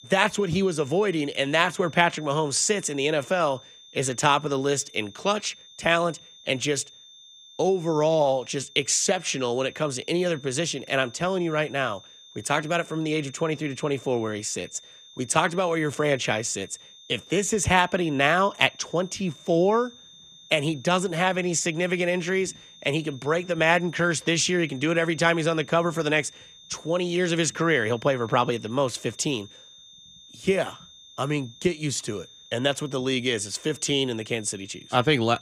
that's what he was avoiding. And that's where Patrick Mahomes sits in the NFL is a top of the list in clutch, talent, and just Overall, just exceptional when it comes to any other position. And I'm telling you right now, we talked about it from the age of 23 to 24, where he sits. We talked about where your franchise sits. If this is happening now at 24 and he doesn't have any significant injuries and he can break the Madden curse this year, he can do it every time he's on the cover for the next 20 years of his career. He'll play for probably at the most 15. Yeah. I mean, get used to it and that's what the league is. It's 15 in the Kansas City Chiefs. I think la-